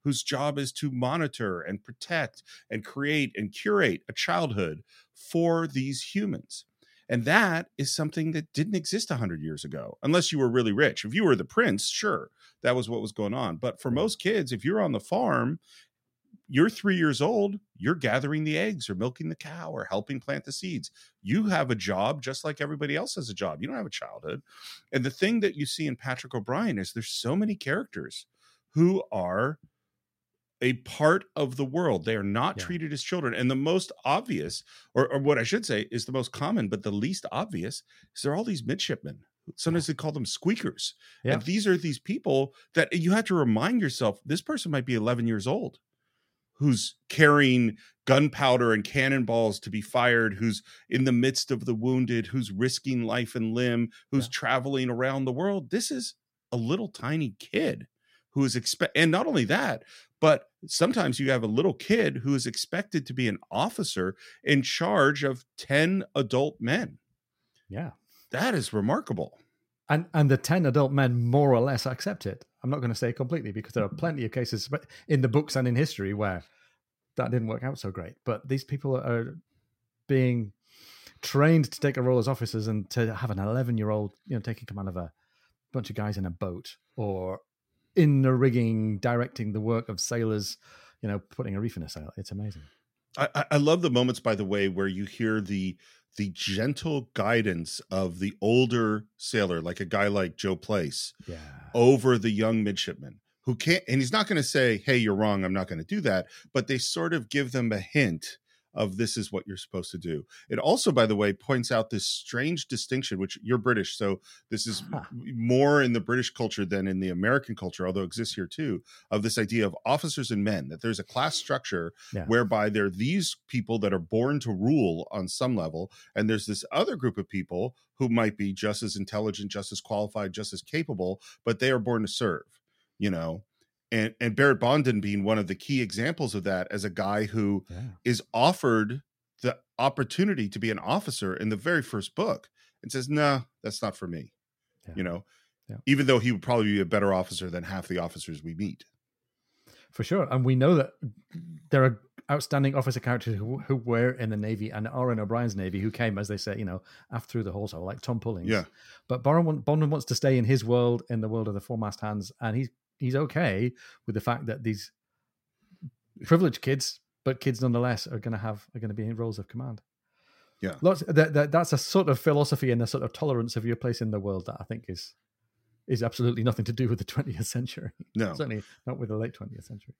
whose job is to monitor and protect and create and curate a childhood for these humans and that is something that didn't exist 100 years ago, unless you were really rich. If you were the prince, sure, that was what was going on. But for most kids, if you're on the farm, you're three years old, you're gathering the eggs or milking the cow or helping plant the seeds. You have a job just like everybody else has a job. You don't have a childhood. And the thing that you see in Patrick O'Brien is there's so many characters who are. A part of the world. They are not yeah. treated as children. And the most obvious, or, or what I should say is the most common, but the least obvious, is there are all these midshipmen. Sometimes yeah. they call them squeakers. Yeah. And these are these people that you have to remind yourself this person might be 11 years old who's carrying gunpowder and cannonballs to be fired, who's in the midst of the wounded, who's risking life and limb, who's yeah. traveling around the world. This is a little tiny kid who's expe- and not only that but sometimes you have a little kid who's expected to be an officer in charge of 10 adult men yeah that is remarkable and and the 10 adult men more or less accept it i'm not going to say completely because there are plenty of cases in the books and in history where that didn't work out so great but these people are being trained to take a role as officers and to have an 11 year old you know taking command of a bunch of guys in a boat or in the rigging, directing the work of sailors, you know, putting a reef in a sail. It's amazing. I, I love the moments, by the way, where you hear the the gentle guidance of the older sailor, like a guy like Joe Place, yeah, over the young midshipman, who can't and he's not gonna say, Hey, you're wrong, I'm not gonna do that, but they sort of give them a hint of this is what you're supposed to do. It also by the way points out this strange distinction which you're British so this is huh. more in the British culture than in the American culture although it exists here too, of this idea of officers and men that there's a class structure yeah. whereby there're these people that are born to rule on some level and there's this other group of people who might be just as intelligent, just as qualified, just as capable but they are born to serve, you know. And, and barrett bonden being one of the key examples of that as a guy who yeah. is offered the opportunity to be an officer in the very first book and says no nah, that's not for me yeah. you know yeah. even though he would probably be a better officer than half the officers we meet for sure and we know that there are outstanding officer characters who, who were in the navy and are in o'brien's navy who came as they say you know through the whole like tom pulling yeah but want, bonden wants to stay in his world in the world of the foremast hands and he's He's okay with the fact that these privileged kids, but kids nonetheless, are going to have are going to be in roles of command. Yeah, lots. That, that that's a sort of philosophy and a sort of tolerance of your place in the world that I think is is absolutely nothing to do with the twentieth century. No, certainly not with the late twentieth century.